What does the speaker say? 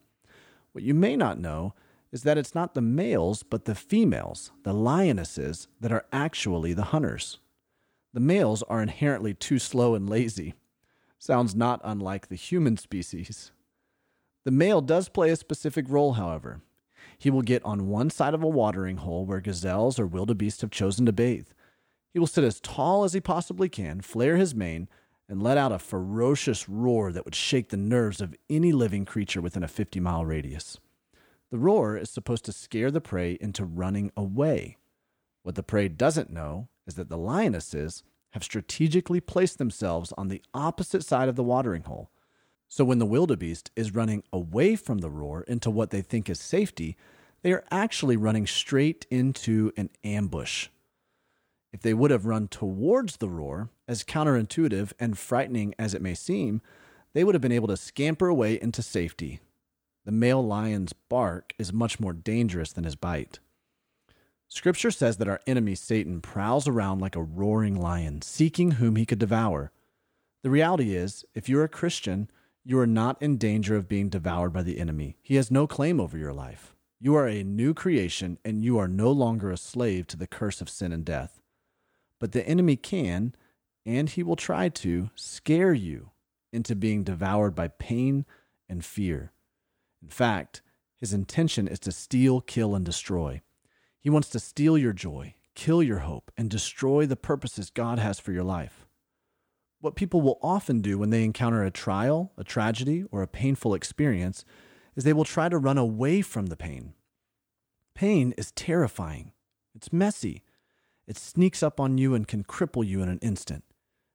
What you may not know is that it's not the males but the females, the lionesses, that are actually the hunters. The males are inherently too slow and lazy. Sounds not unlike the human species. The male does play a specific role, however. He will get on one side of a watering hole where gazelles or wildebeests have chosen to bathe. He will sit as tall as he possibly can, flare his mane. And let out a ferocious roar that would shake the nerves of any living creature within a 50 mile radius. The roar is supposed to scare the prey into running away. What the prey doesn't know is that the lionesses have strategically placed themselves on the opposite side of the watering hole. So when the wildebeest is running away from the roar into what they think is safety, they are actually running straight into an ambush. If they would have run towards the roar, as counterintuitive and frightening as it may seem, they would have been able to scamper away into safety. The male lion's bark is much more dangerous than his bite. Scripture says that our enemy, Satan, prowls around like a roaring lion, seeking whom he could devour. The reality is, if you are a Christian, you are not in danger of being devoured by the enemy. He has no claim over your life. You are a new creation, and you are no longer a slave to the curse of sin and death. But the enemy can, and he will try to scare you into being devoured by pain and fear. In fact, his intention is to steal, kill, and destroy. He wants to steal your joy, kill your hope, and destroy the purposes God has for your life. What people will often do when they encounter a trial, a tragedy, or a painful experience is they will try to run away from the pain. Pain is terrifying, it's messy. It sneaks up on you and can cripple you in an instant.